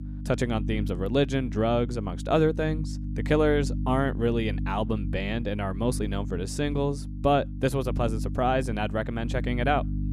Touching on themes of religion, drugs, amongst other things, the Killers aren't really an album band and are mostly known for the singles. But this was a pleasant surprise, and I'd recommend checking it out.